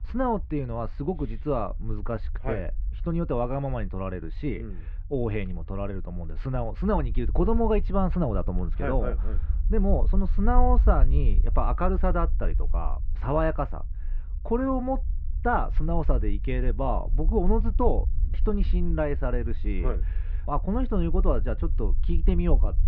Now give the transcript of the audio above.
素直っていうのはすごく実は難しくて、はい、人によってはわがままに取られるし、うん、王妃にも取られると思うんです素直,素直に生きると子供が一番素直だと思うんですけど、はいはいはい、でもその素直さにやっぱ明るさだったりとか爽やかさこれを持った素直さでいければ僕おのずと人に信頼されるし。はいあこの人の言うことは、じゃあちょっと聞いてみようかっ